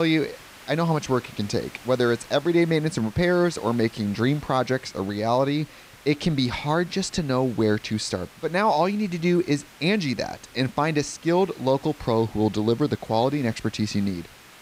you I know how much work it can take. Whether it's everyday maintenance and repairs or making dream projects a reality, it can be hard just to know where to start. But now all you need to do is Angie that and find a skilled local pro who will deliver the quality and expertise you need.